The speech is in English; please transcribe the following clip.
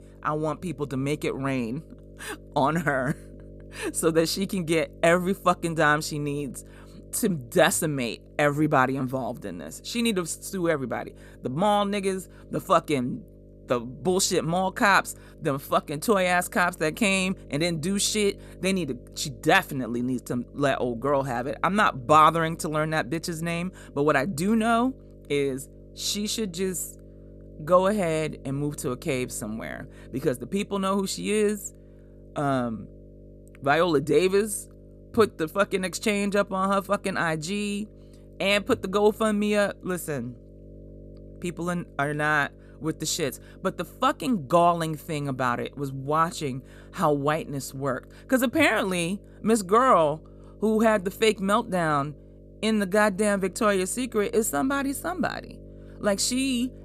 I want people to make it rain on her so that she can get every fucking dime she needs to decimate everybody involved in this she need to sue everybody the mall niggas the fucking the bullshit mall cops the fucking toy ass cops that came and didn't do shit they need to she definitely needs to let old girl have it i'm not bothering to learn that bitch's name but what i do know is she should just go ahead and move to a cave somewhere because the people know who she is um viola davis put the fucking exchange up on her fucking ig and put the gofundme up listen people are not with the shits but the fucking galling thing about it was watching how whiteness worked because apparently miss girl who had the fake meltdown in the goddamn victoria's secret is somebody somebody like she